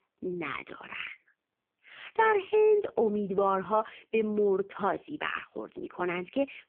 ندارن در هند امیدوارها به مرتازی برخورد می کنند